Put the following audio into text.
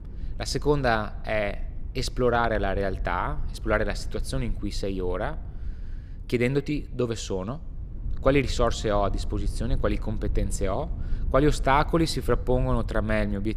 La seconda è esplorare la realtà, esplorare la situazione in cui sei ora, chiedendoti dove sono, quali risorse ho a disposizione, quali competenze ho, quali ostacoli si frappongono tra me e il mio